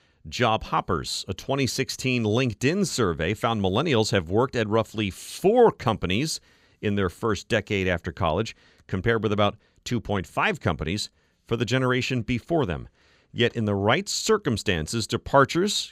job hoppers a 2016 linkedin survey found millennials have worked at roughly four companies in their first decade after college compared with about 2.5 companies for the generation before them yet in the right circumstances departures